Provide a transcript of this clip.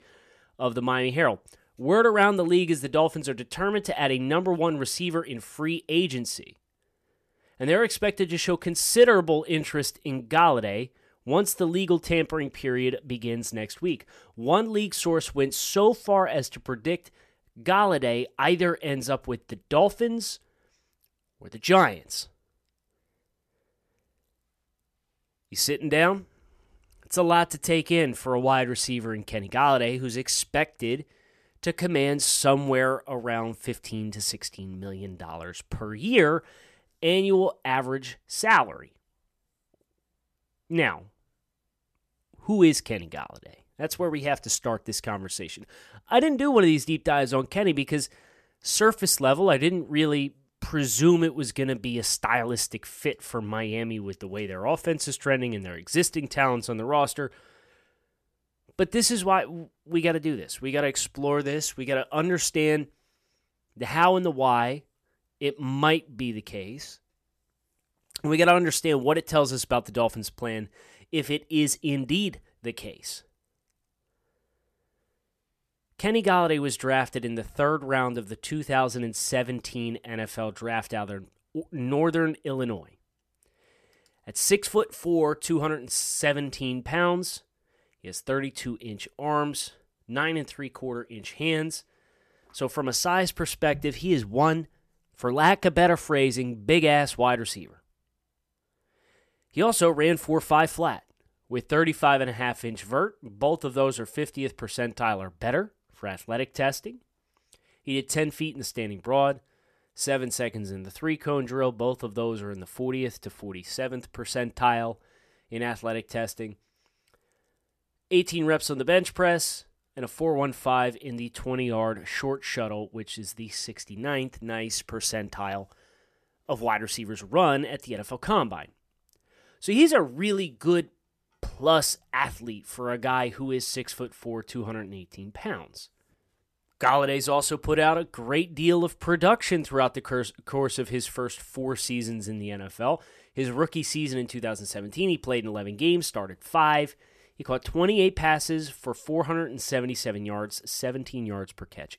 of the Miami Herald. Word around the league is the Dolphins are determined to add a number one receiver in free agency. And they're expected to show considerable interest in Galladay once the legal tampering period begins next week. One league source went so far as to predict Galladay either ends up with the Dolphins or the Giants. You sitting down? It's a lot to take in for a wide receiver in Kenny Galladay who's expected to. To command somewhere around $15 to $16 million per year annual average salary. Now, who is Kenny Galladay? That's where we have to start this conversation. I didn't do one of these deep dives on Kenny because, surface level, I didn't really presume it was going to be a stylistic fit for Miami with the way their offense is trending and their existing talents on the roster. But this is why we got to do this. We got to explore this. We got to understand the how and the why. It might be the case. And we got to understand what it tells us about the Dolphins' plan, if it is indeed the case. Kenny Galladay was drafted in the third round of the 2017 NFL Draft out of Northern Illinois. At six foot four, 217 pounds. He has 32 inch arms, 9 and 3 quarter inch hands. So, from a size perspective, he is one, for lack of better phrasing, big ass wide receiver. He also ran 4 5 flat with 35 and a half inch vert. Both of those are 50th percentile or better for athletic testing. He did 10 feet in the standing broad, 7 seconds in the three cone drill. Both of those are in the 40th to 47th percentile in athletic testing. 18 reps on the bench press and a 4 1 in the 20 yard short shuttle, which is the 69th nice percentile of wide receivers run at the NFL combine. So he's a really good plus athlete for a guy who is 6'4, 218 pounds. Galladay's also put out a great deal of production throughout the course of his first four seasons in the NFL. His rookie season in 2017, he played in 11 games, started five. He caught 28 passes for 477 yards, 17 yards per catch